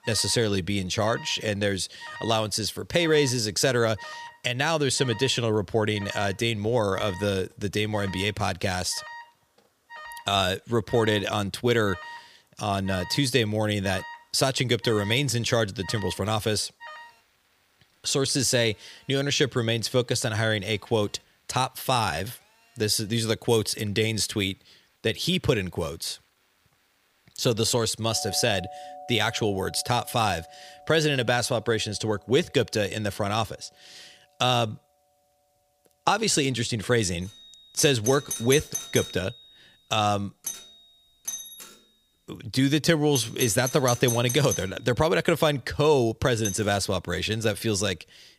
necessarily be in charge. And there's allowances for pay raises, et cetera. And now there's some additional reporting. Uh, Dane Moore of the, the Dane Moore NBA podcast uh, reported on Twitter on uh, Tuesday morning that Sachin Gupta remains in charge of the Timberwolves front office. Sources say new ownership remains focused on hiring a quote, top five. This is, these are the quotes in Dane's tweet that he put in quotes. So the source must have said the actual words. Top five president of basketball operations to work with Gupta in the front office. Um, obviously, interesting phrasing it says work with Gupta. Um, do the rules Is that the route they want to go? They're not, they're probably not going to find co presidents of basketball operations. That feels like